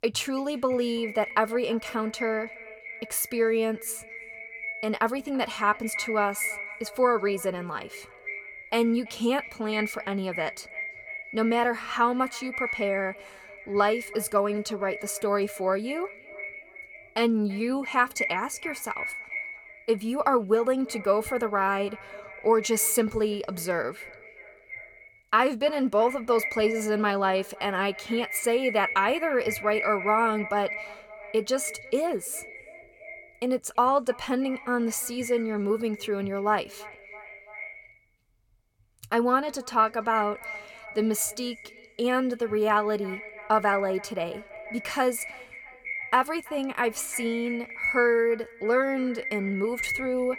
I truly believe that every encounter, experience, and everything that happens to us is for a reason in life. And you can't plan for any of it. No matter how much you prepare, life is going to write the story for you. And you have to ask yourself if you are willing to go for the ride or just simply observe. I've been in both of those places in my life, and I can't say that either is right or wrong, but it just is. And it's all depending on the season you're moving through in your life. I wanted to talk about the mystique and the reality of LA today, because everything I've seen, heard, learned, and moved through